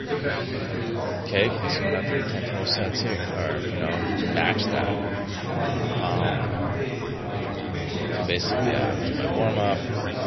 Okay, guess I'm going to have to do 10 12 sets here or, you know, match that. Um, so basically, yeah, I would do my warm-up.